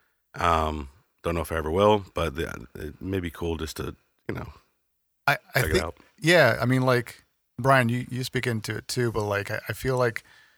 um don't know if i ever will but the, it may be cool just to you know i i think, it out. yeah i mean like brian you you speak into it too but like i, I feel like